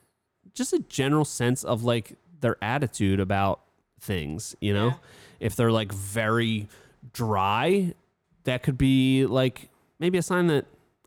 just a general sense of like their attitude about things you know yeah. if they're like very dry that could be like maybe a sign that